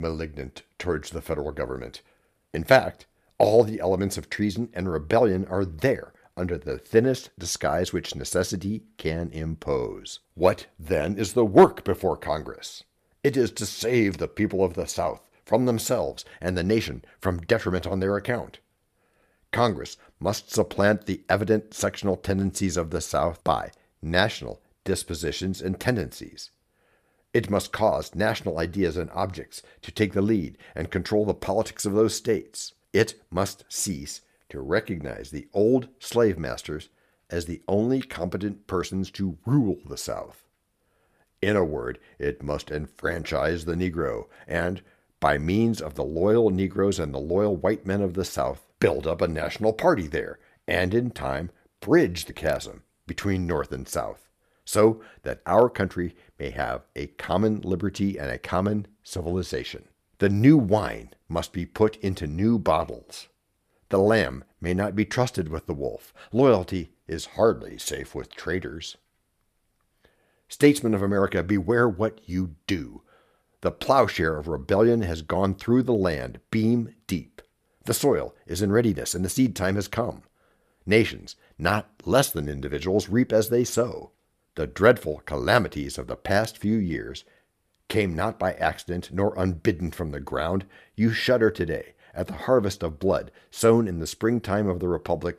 malignant towards the federal government. In fact, all the elements of treason and rebellion are there under the thinnest disguise which necessity can impose. What then is the work before congress? It is to save the people of the south from themselves and the nation from detriment on their account. Congress must supplant the evident sectional tendencies of the South by national dispositions and tendencies. It must cause national ideas and objects to take the lead and control the politics of those states. It must cease to recognize the old slave masters as the only competent persons to rule the South. In a word, it must enfranchise the Negro, and, by means of the loyal Negroes and the loyal white men of the South, Build up a national party there, and in time bridge the chasm between North and South, so that our country may have a common liberty and a common civilization. The new wine must be put into new bottles. The lamb may not be trusted with the wolf. Loyalty is hardly safe with traitors. Statesmen of America, beware what you do. The plowshare of rebellion has gone through the land, beam deep. The soil is in readiness and the seed time has come. Nations, not less than individuals, reap as they sow. The dreadful calamities of the past few years came not by accident nor unbidden from the ground you shudder today at the harvest of blood sown in the springtime of the republic